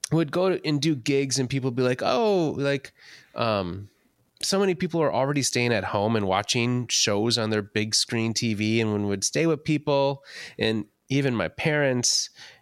would go and do gigs and people would be like oh like um, so many people are already staying at home and watching shows on their big screen TV and we would stay with people and even my parents.